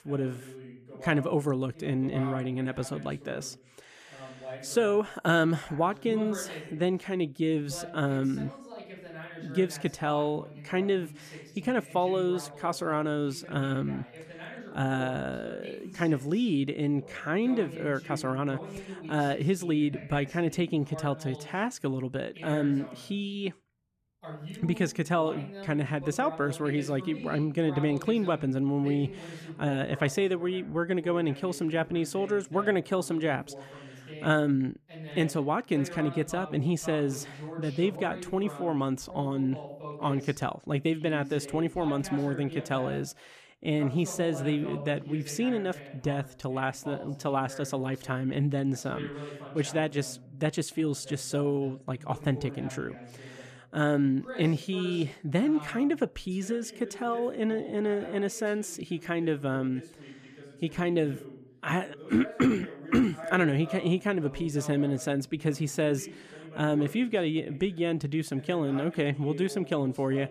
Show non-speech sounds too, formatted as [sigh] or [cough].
would have kind of overlooked in in writing an episode like this. So, um, Watkins then kind of gives um gives Cattell kind of he kind of follows Casarano's, um uh kind of lead in kind of or Casarana uh his lead by kind of taking Cattell to task a little bit. Um he because Cattell kind of had this outburst where he's like, I'm gonna demand clean weapons, and when we uh if I say that we we're gonna go in and kill some Japanese soldiers, we're gonna kill some Japs. Um and so Watkins kind of gets up and he says that they've got twenty four months on on Cattell like they've been at this twenty four months more than Cattell is, and he says they that we've seen enough death to last to last us a lifetime and then some, which that just that just feels just so like authentic and true, um and he then kind of appeases Cattell in a in a in a sense he kind of um he kind of I. [clears throat] I don't know, he he kind of appeases him in a sense because he says, um, if you've got a big yen to do some killing, okay, we'll do some killing for you,